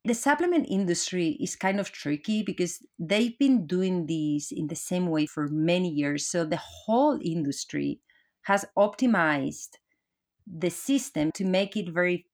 the supplement industry is kind of tricky because they've been doing this in the same way for many years so the whole industry has optimized the system to make it very